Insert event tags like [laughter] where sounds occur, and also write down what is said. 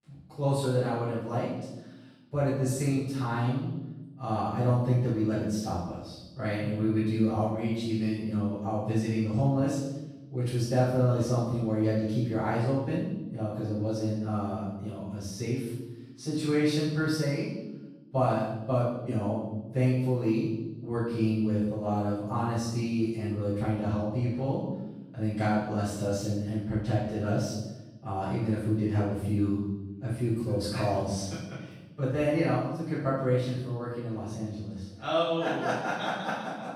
closer than i would have liked but at the same time uh, i don't think that we let it stop us right mm-hmm. and we would do outreach even you know out visiting the homeless which was definitely something where you had to keep your eyes open you know because it wasn't uh you know a safe situation per se but but you know thankfully working with a lot of honesty and really trying to help people i think god blessed us and and protected us uh even if we did have a few a few close calls [laughs] but then you know it's a good preparation for working in los angeles oh [laughs] [laughs] I, I,